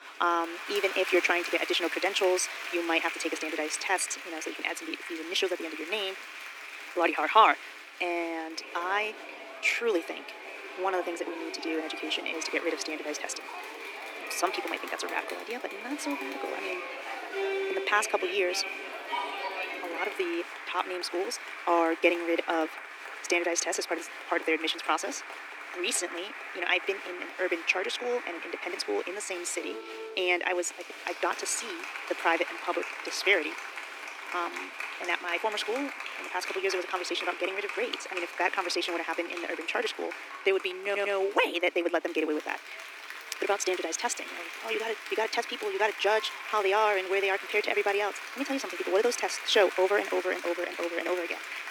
um, even if you're trying to get additional credentials you might have to take a standardized test you know so that you can add some of the, these initials at the end of your name bloody har har and i truly think one of the things that we need to do in education is to get rid of standardized testing some people might think that's a radical idea, but not so radical. I mean, in the past couple years, a lot of the top name schools are getting rid of standardized tests as part of, this, part of their admissions process. Recently, you know, I've been in an urban charter school and an independent school in the same city, and I was I, I got to see, the private and public disparity. Um, and at my former school, in the past couple of years, there was a conversation about getting rid of grades. I mean, if that conversation were to happen in the urban charter school, there would be no way that they would let them get away with that but about standardized testing you know like oh you got to you got to test people you got to judge how they are and where they are compared to everybody else let me tell you something people what do those tests show over and over and over and over and over again